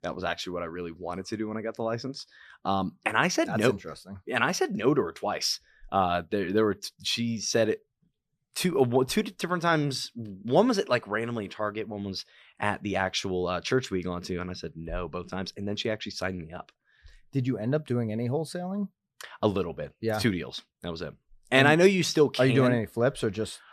That was actually what I really wanted to do when I got the license, um, and I said That's no. That's Interesting. And I said no to her twice. Uh, there, there, were. T- she said it two uh, two different times. One was at like randomly Target. One was at the actual uh, church we'd gone to, and I said no both times. And then she actually signed me up. Did you end up doing any wholesaling? A little bit. Yeah. Two deals. That was it. And, and I know you still can. are. You doing any flips or just?